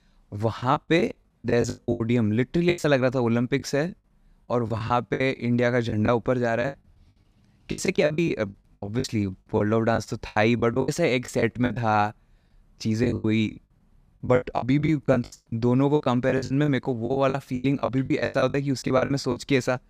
वहाँ पर दे as a podium literally ऐसा लग रहा था ओलम्पिक्स है और वहाँ पे इंडिया का झंडा ऊपर जा रहा है कैसे कि अभी ऑब्वियसली वर्ल्ड ऑफ डांस तो था ही बट वो कैसे एक सेट में था चीज़ें हुई बट अभी भी दोनों को कंपेरिजन में मेरे को वो वाला फीलिंग अभी भी ऐसा होता है कि उसके बारे में सोच के